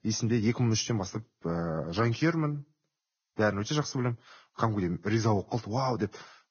есімде екі мың үштен бастап ыыы жанкүйермін бәрін өте жақсы білемін кәдімгідей риза болып қалды вау деп